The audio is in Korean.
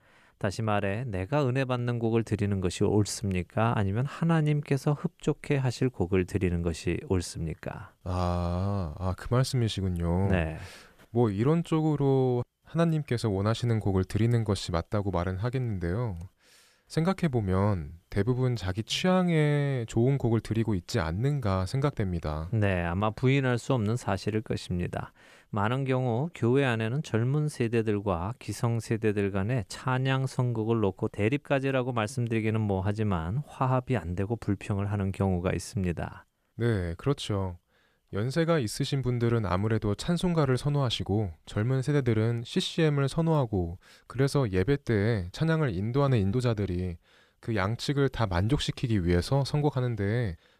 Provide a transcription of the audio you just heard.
다시 말해 내가 은혜받는 곡을 드리는 것이 옳습니까? 아니면 하나님께서 흡족해하실 곡을 드리는 것이 옳습니까? 아, 아그 말씀이시군요. 네. 뭐 이런 쪽으로 하나님께서 원하시는 곡을 드리는 것이 맞다고 말은 하겠는데요. 생각해 보면. 대부분 자기 취향에 좋은 곡을 들이고 있지 않는가 생각됩니다. 네, 아마 부인할 수 없는 사실일 것입니다. 많은 경우 교회 안에는 젊은 세대들과 기성 세대들 간에 찬양 선곡을 놓고 대립까지라고 말씀드리기는 뭐하지만 화합이 안 되고 불평을 하는 경우가 있습니다. 네, 그렇죠. 연세가 있으신 분들은 아무래도 찬송가를 선호하시고 젊은 세대들은 CCM을 선호하고 그래서 예배 때 찬양을 인도하는 인도자들이 그 양측을 다 만족시키기 위해서 선곡하는데